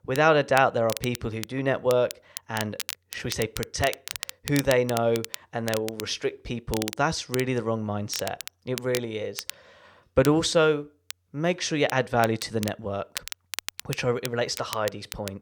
Without a doubt, there are people who do network and, should we say, protect who they know and they will restrict people. That's really the wrong mindset. It really is. But also, make sure you add value to the network, which relates to Heidi's